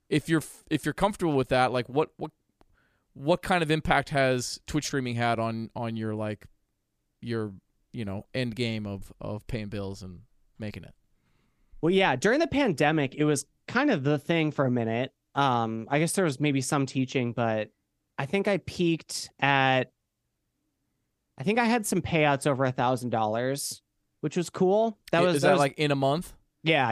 if you're if you're comfortable with that like what what what kind of impact has Twitch streaming had on on your like your you know end game of of paying bills and making it well, yeah, during the pandemic, it was kind of the thing for a minute. Um, I guess there was maybe some teaching, but I think I peaked at. I think I had some payouts over a thousand dollars, which was cool. That yeah, was, is that was that like in a month. Yeah,